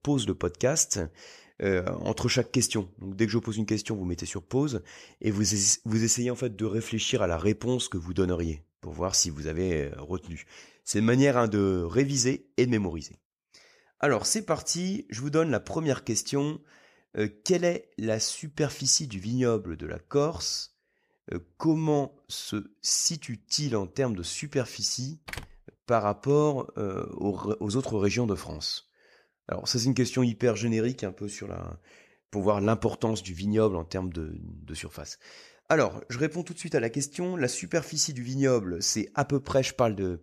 pause le podcast, euh, entre chaque question. Donc, dès que je vous pose une question, vous mettez sur pause, et vous, vous essayez, en fait, de réfléchir à la réponse que vous donneriez, pour voir si vous avez retenu. C'est une manière hein, de réviser et de mémoriser. Alors, c'est parti, je vous donne la première question. Euh, quelle est la superficie du vignoble de la Corse euh, Comment se situe-t-il en termes de superficie par rapport euh, aux, aux autres régions de France Alors, ça c'est une question hyper générique, un peu sur la. pour voir l'importance du vignoble en termes de, de surface. Alors, je réponds tout de suite à la question. La superficie du vignoble, c'est à peu près, je parle de,